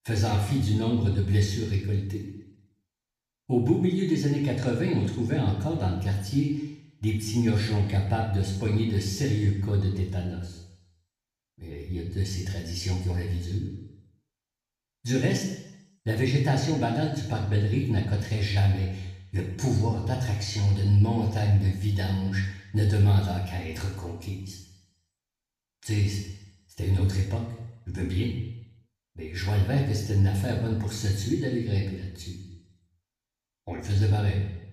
faisant fi du nombre de blessures récoltées. Au beau milieu des années 80, on trouvait encore dans le quartier des petits gnochons capables de se de sérieux cas de tétanos. Mais il y a de ces traditions qui ont la vie dure. Du reste, la végétation banale du parc Bellerive n'accoterait jamais le pouvoir d'attraction d'une montagne de vidange ne demanda qu'à être conquise. Tis, c'était une autre époque, je veux bien, mais vert que c'était une affaire bonne pour se tuer d'aller grimper là-dessus. On le faisait pareil,